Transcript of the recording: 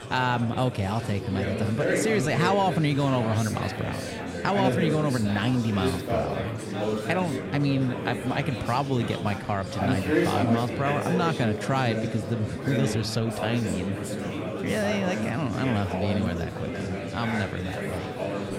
Um, okay, I'll take them at a time. But seriously, how often are you going over 100 miles per hour? how often are you going over 90 miles per hour i don't i mean i, I could probably get my car up to 95 miles per hour i'm not going to try it because the wheels are so tiny and really like i don't i don't have to be anywhere that quickly i'm never that late